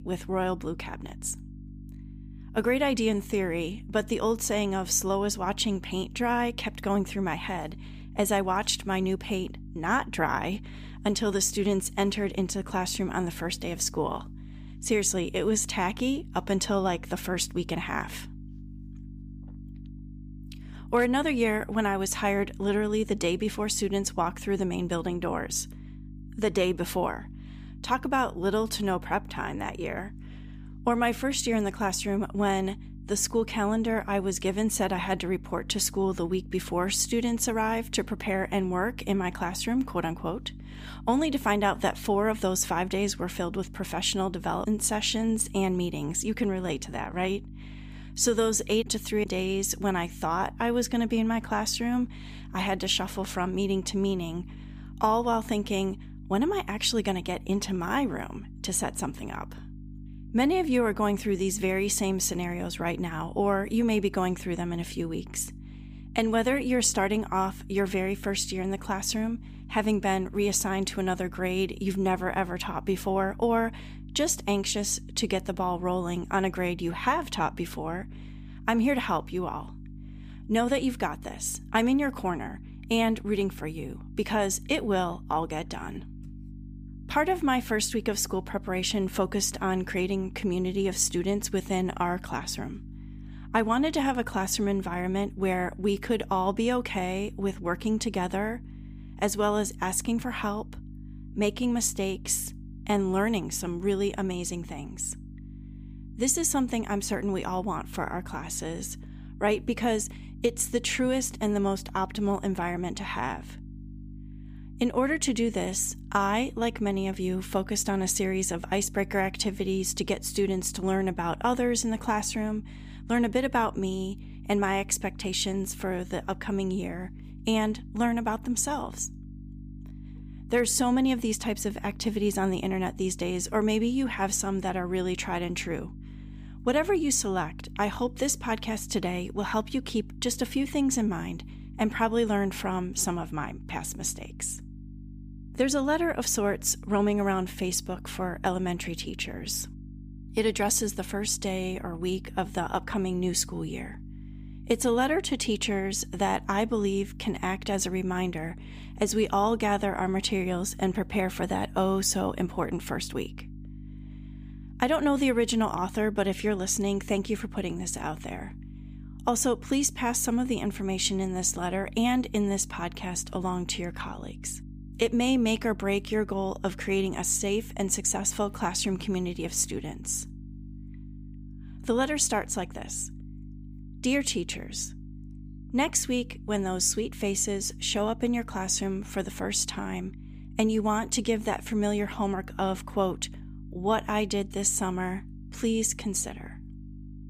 with royal blue cabinets. A great idea in theory, but the old saying of slow as watching paint dry kept going through my head as I watched my new paint not dry until the students entered into the classroom on the first day of school. Seriously, it was tacky up until like the first week and a half. Or another year when I was hired literally the day before students walk through the main building doors. The day before. Talk about little to no prep time that year. Or my first year in the classroom when the school calendar I was given said I had to report to school the week before students arrived to prepare and work in my classroom, quote unquote, only to find out that four of those five days were filled with professional development sessions and meetings. You can relate to that, right? So those eight to three days when I thought I was going to be in my classroom, I had to shuffle from meeting to meeting all while thinking, when am I actually going to get into my room to set something up? Many of you are going through these very same scenarios right now or you may be going through them in a few weeks. And whether you're starting off your very first year in the classroom, having been reassigned to another grade you've never ever taught before or just anxious to get the ball rolling on a grade you have taught before, I'm here to help you all. Know that you've got this. I'm in your corner and rooting for you because it will all get done. Part of my first week of school preparation focused on creating community of students within our classroom. I wanted to have a classroom environment where we could all be okay with working together as well as asking for help, making mistakes, and learning some really amazing things. This is something I'm certain we all want for our classes, right? Because it's the truest and the most optimal environment to have. In order to do this, I, like many of you, focused on a series of icebreaker activities to get students to learn about others in the classroom, learn a bit about me and my expectations for the upcoming year, and learn about themselves. There are so many of these types of activities on the internet these days, or maybe you have some that are really tried and true. Whatever you select, I hope this podcast today will help you keep just a few things in mind. And probably learn from some of my past mistakes. There's a letter of sorts roaming around Facebook for elementary teachers. It addresses the first day or week of the upcoming new school year. It's a letter to teachers that I believe can act as a reminder as we all gather our materials and prepare for that oh so important first week. I don't know the original author, but if you're listening, thank you for putting this out there. Also, please pass some of the information in this letter and in this podcast along to your colleagues. It may make or break your goal of creating a safe and successful classroom community of students. The letter starts like this. Dear teachers, next week when those sweet faces show up in your classroom for the first time and you want to give that familiar homework of quote, what I did this summer, please consider.